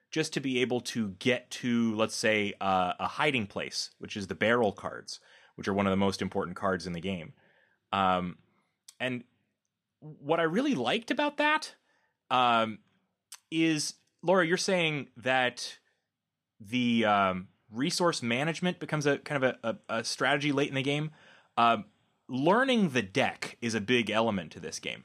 just to be able to get to let's say uh, a hiding place which is the barrel cards which are one of the most important cards in the game um and what I really liked about that um is Laura you're saying that the um, resource management becomes a kind of a, a, a strategy late in the game Um, learning the deck is a big element to this